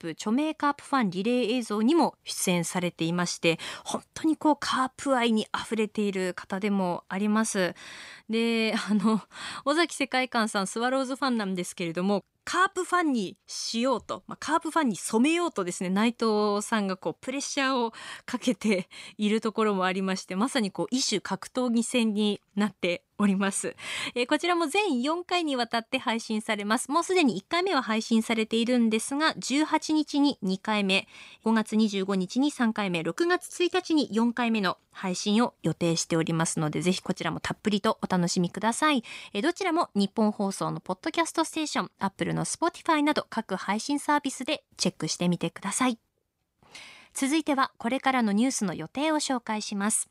著名、カープファンリレー映像にも出演されていまして、本当にこうカープ愛に溢れている方でもあります。で、あの尾崎世界観さんスワローズファンなんですけれども、カープファンにしようとまあ、カープファンに染めようとですね。内藤さんがこうプレッシャーをかけているところもありまして、まさにこう異種格闘技戦になって。おります、えー。こちらも全員4回にわたって配信されます。もうすでに1回目は配信されているんですが、18日に2回目、5月25日に3回目、6月1日に4回目の配信を予定しておりますので、ぜひこちらもたっぷりとお楽しみください。えー、どちらも日本放送のポッドキャストステーション、Apple の Spotify など各配信サービスでチェックしてみてください。続いてはこれからのニュースの予定を紹介します